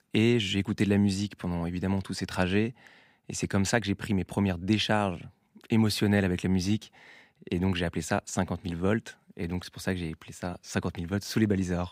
Et j'ai écouté de la musique pendant évidemment tous ces trajets. Et c'est comme ça que j'ai pris mes premières décharges émotionnelles avec la musique. Et donc, j'ai appelé ça 50 000 volts. Et donc, c'est pour ça que j'ai appelé ça 50 000 volts sous les